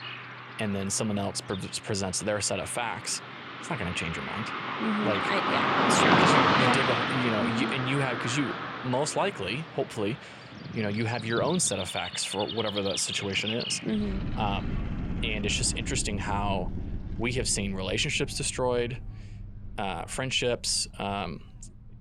and then someone else pre- presents their set of facts, it's not going to change your mind. Mm-hmm. Like, I, yeah, it's true. Cause you, you yeah. dig a you know, mm-hmm. you, and you have, cause you most likely, hopefully, you know, you have your own set of facts for whatever that situation is. Mm-hmm. Um, and it's just interesting how we have seen relationships destroyed, uh, friendships.